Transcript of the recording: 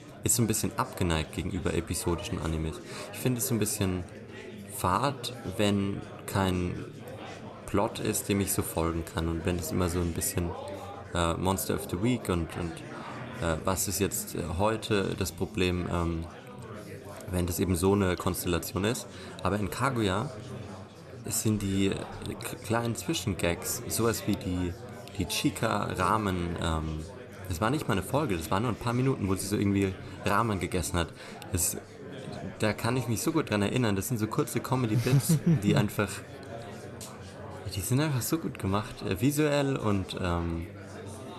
ist so ein bisschen abgeneigt gegenüber episodischen Animes. Ich finde es so ein bisschen fad, wenn kein Plot ist, dem ich so folgen kann und wenn das immer so ein bisschen. Monster of the Week und, und äh, was ist jetzt heute das Problem, ähm, wenn das eben so eine Konstellation ist. Aber in Kaguya sind die k- kleinen Zwischengags, sowas wie die, die Chica-Rahmen, ähm, das war nicht mal eine Folge, das waren nur ein paar Minuten, wo sie so irgendwie Rahmen gegessen hat. Das da kann ich mich so gut dran erinnern. Das sind so kurze Comedy-Bits, die einfach die sind einfach so gut gemacht. Äh, visuell und, ähm,